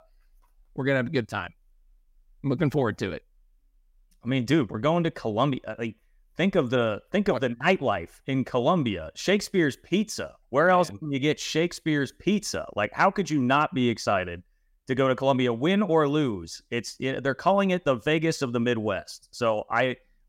we're gonna have a good time. I'm looking forward to it. I mean, dude, we're going to Columbia. Like, think of the think of okay. the nightlife in Columbia. Shakespeare's pizza. Where else Man. can you get Shakespeare's pizza? Like, how could you not be excited to go to Columbia win or lose? It's you know, they're calling it the Vegas of the Midwest. So I